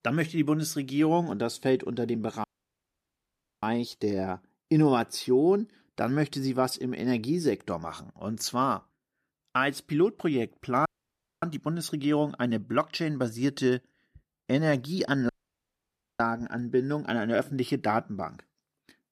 Dann möchte die Bundesregierung, und das fällt unter dem Bereich der Innovation, dann möchte sie was im Energiesektor machen. Und zwar als Pilotprojekt plant die Bundesregierung eine blockchain-basierte Energieanlagenanbindung an eine öffentliche Datenbank.